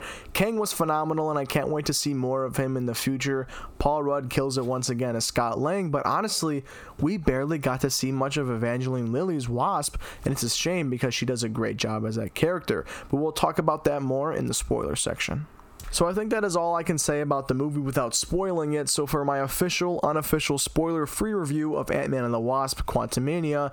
Kang was phenomenal, and I can't wait to see more of him in the future. Paul Rudd kills it once again as Scott Lang, but honestly, we barely got to see much of Evangeline Lilly's Wasp, and it's a shame because she does a great job as that character. But we'll talk about that more in the spoiler section. So I think that is all I can say about the movie without spoiling it. So for my official unofficial spoiler-free review of Ant-Man and the Wasp: Quantumania,